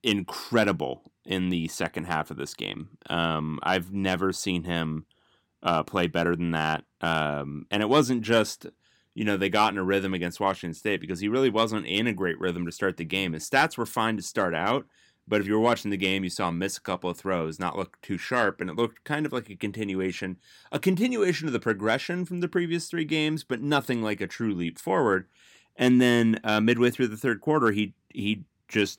Incredible in the second half of this game. Um, I've never seen him uh, play better than that. Um, and it wasn't just, you know, they got in a rhythm against Washington State because he really wasn't in a great rhythm to start the game. His stats were fine to start out, but if you were watching the game, you saw him miss a couple of throws, not look too sharp. And it looked kind of like a continuation, a continuation of the progression from the previous three games, but nothing like a true leap forward. And then uh, midway through the third quarter, he, he just.